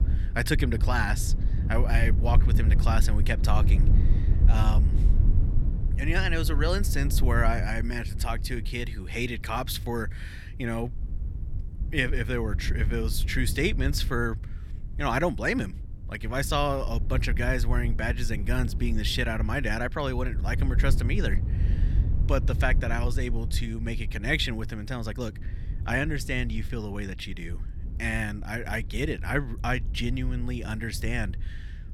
I took him to class. I, I walked with him to class and we kept talking. Um, and yeah, and it was a real instance where I, I managed to talk to a kid who hated cops for, you know, if if they were tr- if it was true statements for, you know, I don't blame him. Like if I saw a bunch of guys wearing badges and guns being the shit out of my dad, I probably wouldn't like him or trust him either. But the fact that I was able to make a connection with him and tell him, I was "Like, look, I understand you feel the way that you do, and I, I get it. I, I genuinely understand."